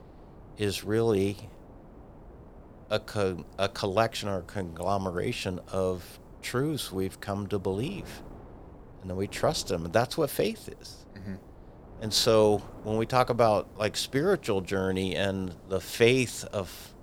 is really a, co- a collection or a conglomeration of truths we've come to believe and then we trust them and that's what faith is mm-hmm. and so when we talk about like spiritual journey and the faith of